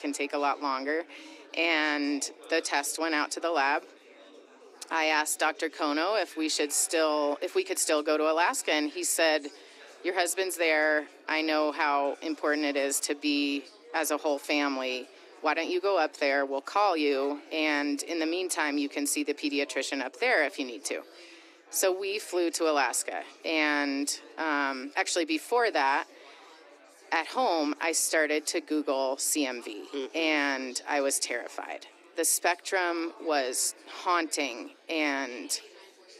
take a lot longer and the test went out to the lab i asked dr kono if we should still if we could still go to alaska and he said your husband's there i know how important it is to be as a whole family why don't you go up there we'll call you and in the meantime you can see the pediatrician up there if you need to so we flew to Alaska. And um, actually, before that, at home, I started to Google CMV mm-hmm. and I was terrified. The spectrum was haunting and